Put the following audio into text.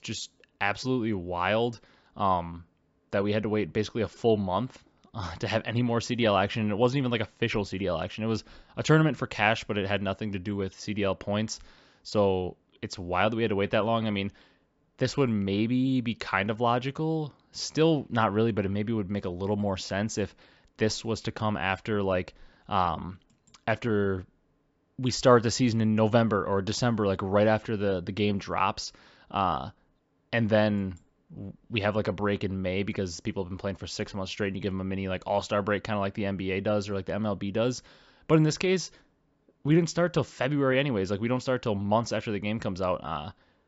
just absolutely wild um, that we had to wait basically a full month uh, to have any more CDL action. it wasn't even like official CDL action; it was a tournament for cash, but it had nothing to do with CDL points. So it's wild that we had to wait that long. I mean. This would maybe be kind of logical. Still not really, but it maybe would make a little more sense if this was to come after, like, um, after we start the season in November or December, like right after the, the game drops. Uh, and then we have like a break in May because people have been playing for six months straight and you give them a mini, like, all star break, kind of like the NBA does or like the MLB does. But in this case, we didn't start till February, anyways. Like, we don't start till months after the game comes out. Uh,